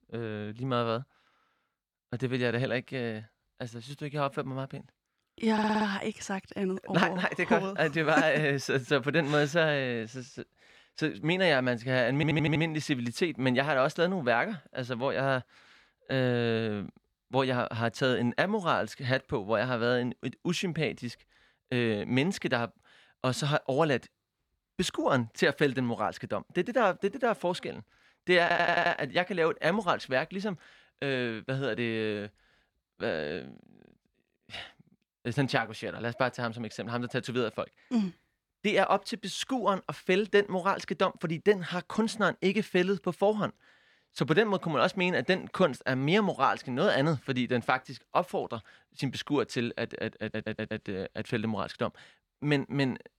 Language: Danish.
øh, lige meget hvad. Og det vil jeg da heller ikke... Øh, altså, synes du ikke, jeg har opført mig meget pænt? Jeg har ikke sagt andet øh, overhovedet. Nej, nej det, kan være, det er godt. Øh, så, så på den måde, så... Øh, så, så så mener jeg at man skal have almindelig civilitet, men jeg har da også lavet nogle værker, altså, hvor jeg har, øh, hvor jeg har taget en amoralsk hat på, hvor jeg har været en et usympatisk øh, menneske der har, og så har overladt beskueren til at fælde den moralske dom. Det er det, der, det er det der er forskellen. Det er at jeg kan lave et amoralsk værk, ligesom øh, hvad hedder det øh, øh, ja, Santiago Scheller. lad os bare tage ham som eksempel. Ham, der af folk. Mm det er op til beskueren at fælde den moralske dom, fordi den har kunstneren ikke fældet på forhånd. Så på den måde kunne man også mene, at den kunst er mere moralsk end noget andet, fordi den faktisk opfordrer sin beskuer til at, at, at, at, fælde den moralske dom. Men, men,